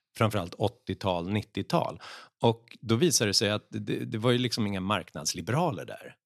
Framförallt 80-tal, 90-tal. Och då visade det sig att det var ju liksom inga marknadsliberaler där